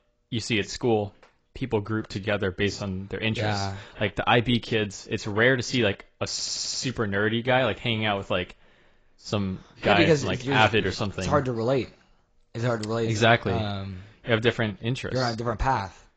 you see at school people group together based on their interests yeah. like the IB kids it's rare to see like a super nerdy guy like hanging out with like some guy yeah, because like avid or something it's hard to relate it's hard to relate exactly um, you have different interests you're on a different path